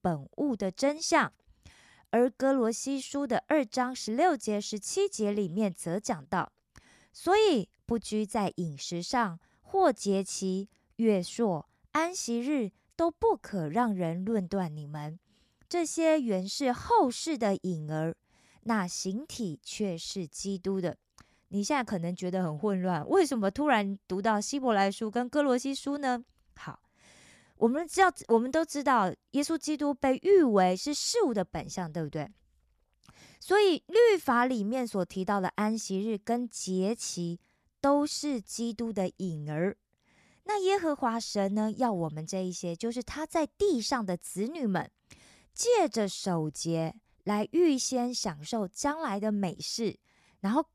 本物的真相，而哥罗西书的二章十六节、十七节里面则讲到：所以不拘在饮食上，或节期、月朔、安息日，都不可让人论断你们。这些原是后世的影儿，那形体却是基督的。你现在可能觉得很混乱，为什么突然读到希伯来书跟哥罗西书呢？好。我们知道，我们都知道，耶稣基督被誉为是事物的本相，对不对？所以律法里面所提到的安息日跟节期，都是基督的影儿。那耶和华神呢，要我们这一些，就是他在地上的子女们，借着守节来预先享受将来的美事，然后